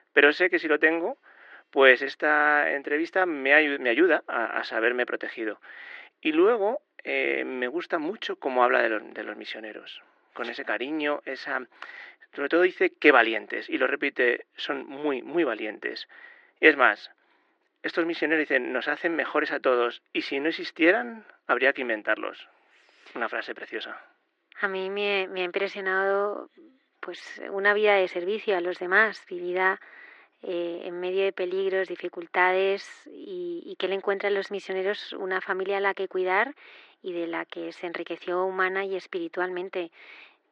Pero sé que si lo tengo. Pues esta entrevista me, ayud- me ayuda a-, a saberme protegido y luego eh, me gusta mucho cómo habla de, lo- de los misioneros con ese cariño, esa. Sobre todo dice qué valientes y lo repite, son muy muy valientes. Y es más, estos misioneros dicen nos hacen mejores a todos y si no existieran habría que inventarlos. Una frase preciosa. A mí me, me ha impresionado pues una vida de servicio a los demás, vida... Eh, en medio de peligros, dificultades y, y que le encuentran en los misioneros una familia a la que cuidar y de la que se enriqueció humana y espiritualmente.